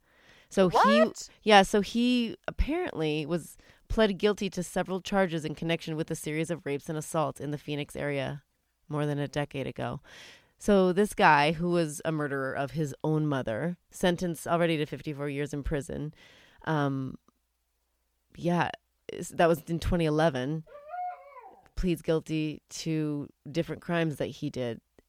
two thousand six. So what? he, yeah, so he apparently was pled guilty to several charges in connection with a series of rapes and assaults in the Phoenix area more than a decade ago. So this guy, who was a murderer of his own mother, sentenced already to fifty-four years in prison. Um. Yeah, that was in 2011. Pleads guilty to different crimes that he did,